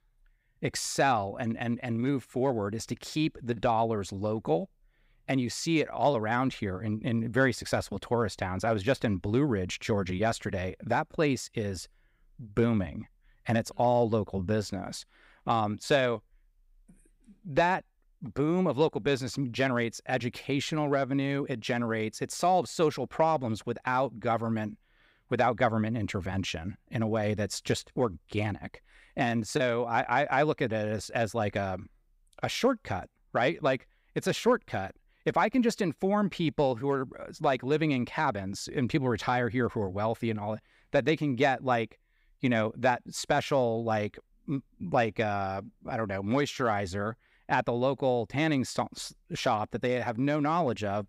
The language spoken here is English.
excel and, and and move forward is to keep the dollars local. And you see it all around here in, in very successful tourist towns. I was just in Blue Ridge, Georgia, yesterday. That place is booming and it's all local business. Um, so that boom of local business generates educational revenue. It generates, it solves social problems without government. Without government intervention in a way that's just organic, and so I, I, I look at it as, as like a, a shortcut, right? Like it's a shortcut. If I can just inform people who are like living in cabins and people retire here who are wealthy and all that that they can get like you know that special like like uh, I don't know moisturizer at the local tanning shop that they have no knowledge of